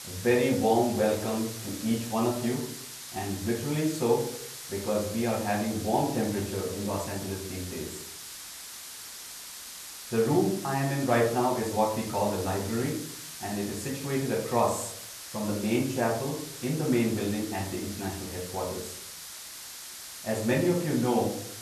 A very warm welcome to each one of you, and literally so because we are having warm temperature in Los Angeles these days. The room I am in right now is what we call the library, and it is situated across from the main chapel in the main building at the international headquarters. As many of you know,